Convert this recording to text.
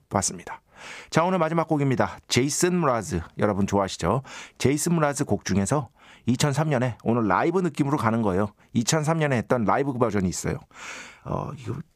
자 오늘 마지막 곡입니다. 제이슨 무라즈 여러분 좋아하시죠? 제이슨 무라즈곡 중에서 2003년에 오늘 라이브 느낌으로 가는 거예요. 2003년에 했던 라이브 버전이 있어요. 어 이거